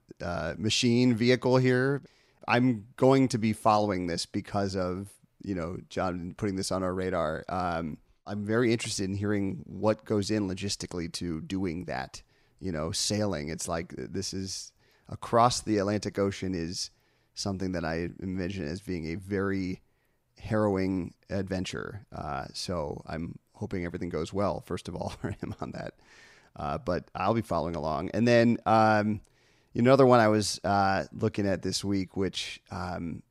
machine vehicle. Here, I'm going to be following this because of you know John putting this on our radar. Um, I'm very interested in hearing what goes in logistically to doing that. You know, sailing. It's like this is across the atlantic ocean is something that i imagine as being a very harrowing adventure. Uh, so i'm hoping everything goes well, first of all, i'm on that. Uh, but i'll be following along. and then um, another one i was uh, looking at this week, which um,